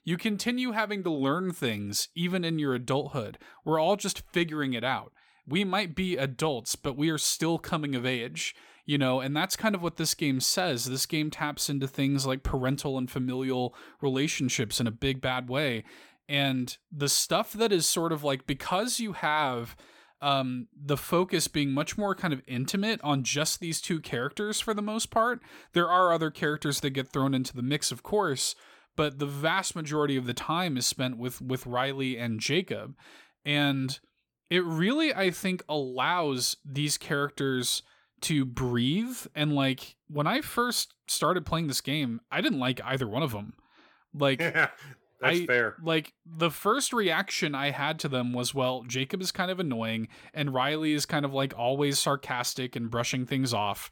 You continue having to learn things even in your adulthood. We're all just figuring it out. We might be adults, but we are still coming of age, you know? And that's kind of what this game says. This game taps into things like parental and familial relationships in a big, bad way. And the stuff that is sort of like, because you have. Um, the focus being much more kind of intimate on just these two characters for the most part. There are other characters that get thrown into the mix, of course, but the vast majority of the time is spent with with Riley and Jacob. And it really, I think, allows these characters to breathe. And like when I first started playing this game, I didn't like either one of them. Like. I, That's fair like the first reaction i had to them was well jacob is kind of annoying and riley is kind of like always sarcastic and brushing things off